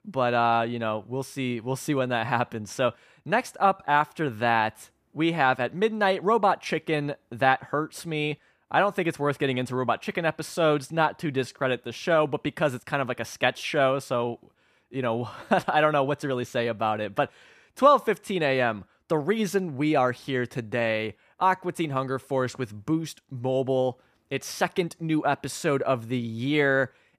but uh you know we'll see we'll see when that happens so next up after that we have at midnight robot chicken that hurts me i don't think it's worth getting into robot chicken episodes not to discredit the show but because it's kind of like a sketch show so you know i don't know what to really say about it but 12.15 a.m the reason we are here today aqua teen hunger force with boost mobile it's second new episode of the year